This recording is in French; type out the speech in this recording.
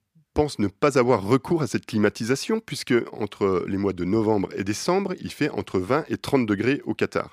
pensent ne pas avoir recours à cette climatisation, puisque entre les mois de novembre et décembre, il fait entre 20 et 30 degrés au